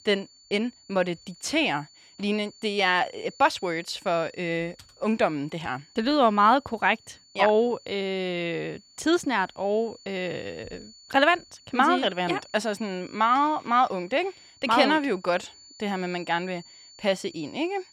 den end måtte diktere. Lige det er buzzwords for øh, ungdommen, det her. Det lyder jo meget korrekt ja. og øh, tidsnært og øh, relevant, kan man Meget sige? relevant. Ja. Altså sådan meget, meget ungt, ikke? Det meget kender ungt. vi jo godt, det her med, at man gerne vil passe ind, ikke?